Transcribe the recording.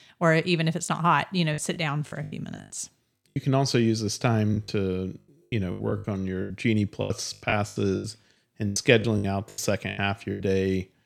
or even if it's not hot, you know, sit down for a few minutes. You can also use this time to. You know, work on your Genie Plus passes and scheduling out the second half of your day.